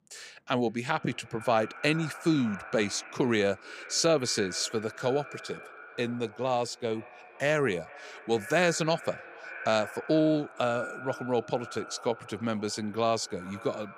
and will be happy to provide any food based courier services for the cooperative in the glasgow area well there's an offer uh, for all uh rock and roll politics cooperative members in glasgow you've got a